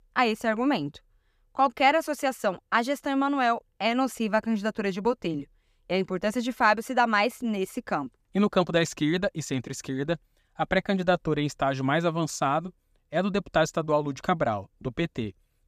a esse argumento. Qualquer associação à gestão Emanuel é nociva à candidatura de Botelho. E a importância de Fábio se dá mais nesse campo. E no campo da esquerda e centro-esquerda, a pré-candidatura em estágio mais avançado é a do deputado estadual Lúdio Cabral, do PT,